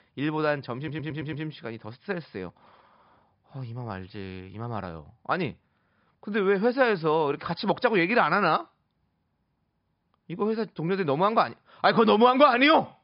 일 보단 점심 시간이 더 스트레스예요. 어, 이마 알지 이마 말아요. 아니 근데 왜 회사에서 이렇게 같이 먹자고 얘기를 안 하나? 이거 회사 동료들 이 너무한 거 아니? 아이 그거 너무한 거 아니요?